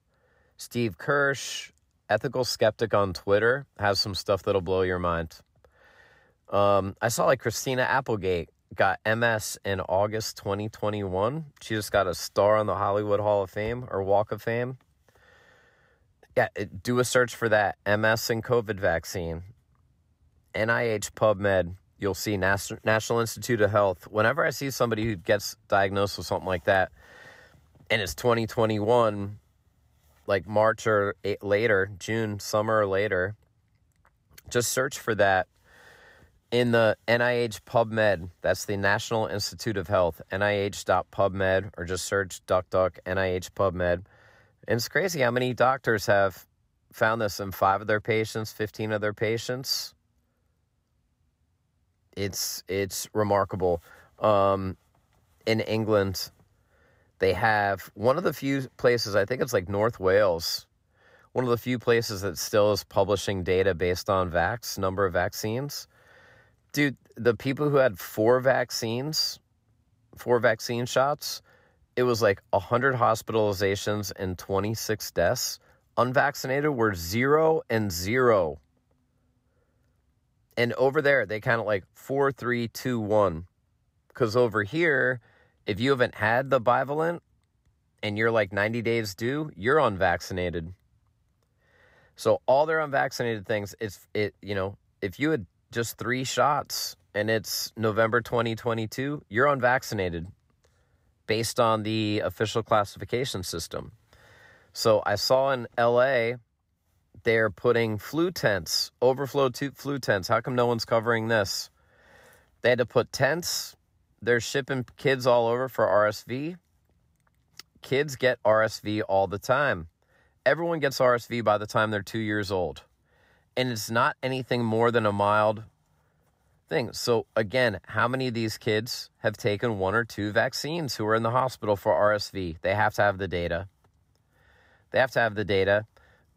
steve kirsch ethical skeptic on twitter has some stuff that'll blow your mind um, i saw like christina applegate Got MS in August 2021. She just got a star on the Hollywood Hall of Fame or Walk of Fame. Yeah, do a search for that MS and COVID vaccine, NIH PubMed. You'll see Nas- National Institute of Health. Whenever I see somebody who gets diagnosed with something like that and it's 2021, like March or eight later, June, summer or later, just search for that in the nih pubmed that's the national institute of health nih.pubmed or just search duckduck duck, nih pubmed and it's crazy how many doctors have found this in five of their patients 15 of their patients it's, it's remarkable um, in england they have one of the few places i think it's like north wales one of the few places that still is publishing data based on vax number of vaccines dude the people who had four vaccines four vaccine shots it was like 100 hospitalizations and 26 deaths unvaccinated were zero and zero and over there they kind of like four three two one because over here if you haven't had the bivalent and you're like 90 days due you're unvaccinated so all their unvaccinated things it's it you know if you had just three shots, and it's November 2022. You're unvaccinated based on the official classification system. So, I saw in LA they're putting flu tents, overflow to flu tents. How come no one's covering this? They had to put tents, they're shipping kids all over for RSV. Kids get RSV all the time. Everyone gets RSV by the time they're two years old. And it's not anything more than a mild thing. So, again, how many of these kids have taken one or two vaccines who are in the hospital for RSV? They have to have the data. They have to have the data.